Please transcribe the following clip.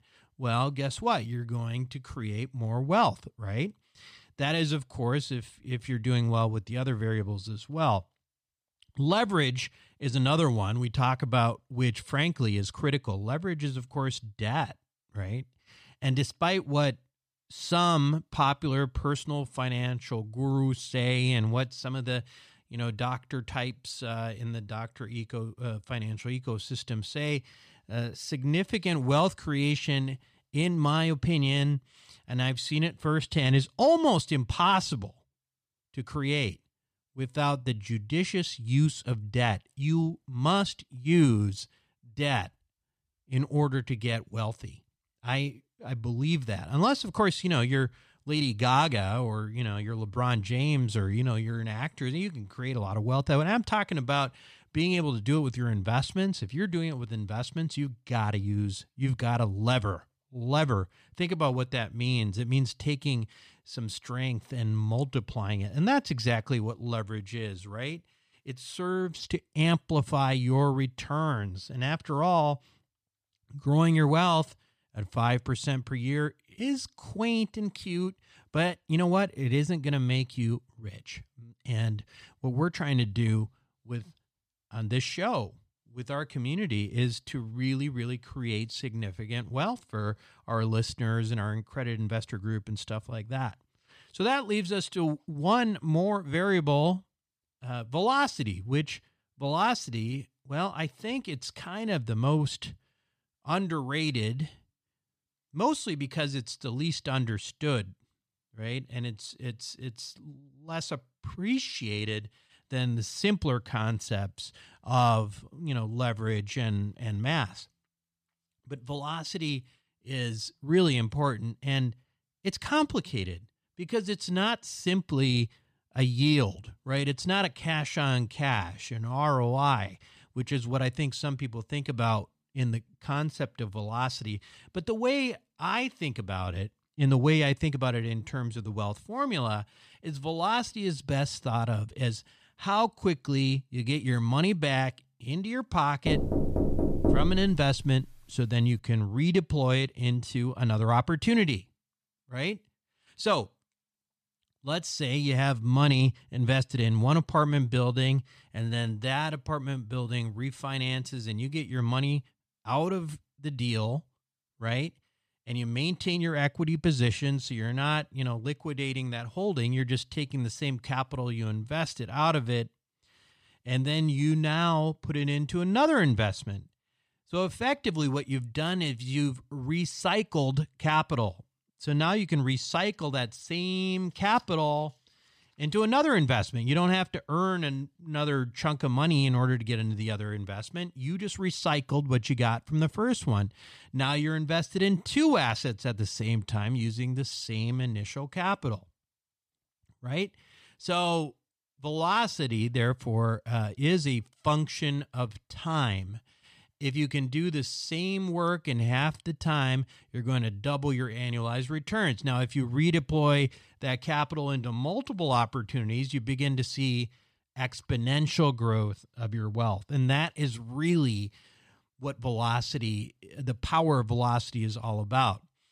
well guess what you're going to create more wealth right that is of course if if you're doing well with the other variables as well leverage is another one we talk about which frankly is critical leverage is of course debt right and despite what some popular personal financial gurus say and what some of the you know, doctor types uh, in the doctor eco uh, financial ecosystem say uh, significant wealth creation, in my opinion, and I've seen it firsthand, is almost impossible to create without the judicious use of debt. You must use debt in order to get wealthy. I I believe that, unless, of course, you know you're. Lady Gaga, or you know, your LeBron James, or you know, you're an actor, and you can create a lot of wealth. And I'm talking about being able to do it with your investments. If you're doing it with investments, you've got to use, you've got to lever, lever. Think about what that means. It means taking some strength and multiplying it, and that's exactly what leverage is, right? It serves to amplify your returns, and after all, growing your wealth. At five percent per year is quaint and cute, but you know what? It isn't going to make you rich. And what we're trying to do with on this show with our community is to really, really create significant wealth for our listeners and our accredited investor group and stuff like that. So that leaves us to one more variable: uh, velocity. Which velocity? Well, I think it's kind of the most underrated mostly because it's the least understood right and it's it's it's less appreciated than the simpler concepts of you know leverage and and mass but velocity is really important and it's complicated because it's not simply a yield right it's not a cash on cash an roi which is what i think some people think about in the concept of velocity. But the way I think about it, in the way I think about it in terms of the wealth formula, is velocity is best thought of as how quickly you get your money back into your pocket from an investment so then you can redeploy it into another opportunity, right? So let's say you have money invested in one apartment building and then that apartment building refinances and you get your money out of the deal, right? And you maintain your equity position so you're not, you know, liquidating that holding, you're just taking the same capital you invested out of it and then you now put it into another investment. So effectively what you've done is you've recycled capital. So now you can recycle that same capital into another investment. You don't have to earn an, another chunk of money in order to get into the other investment. You just recycled what you got from the first one. Now you're invested in two assets at the same time using the same initial capital, right? So velocity, therefore, uh, is a function of time. If you can do the same work in half the time, you're going to double your annualized returns. Now, if you redeploy that capital into multiple opportunities, you begin to see exponential growth of your wealth. And that is really what velocity, the power of velocity, is all about.